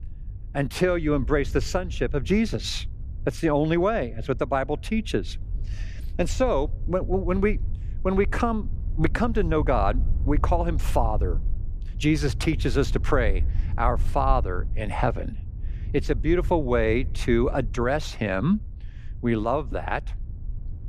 until you embrace the sonship of jesus that's the only way that's what the bible teaches and so when, when we when we come we come to know God, we call him Father. Jesus teaches us to pray, Our Father in heaven. It's a beautiful way to address him. We love that.